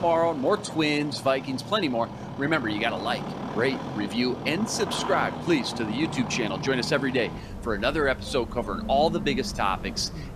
More twins, Vikings, plenty more. Remember, you gotta like, rate, review, and subscribe, please, to the YouTube channel. Join us every day for another episode covering all the biggest topics